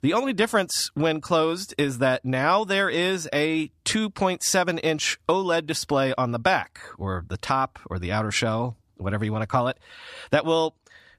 the only difference when closed is that now there is a 2.7-inch OLED display on the back or the top or the outer shell, whatever you want to call it, that will.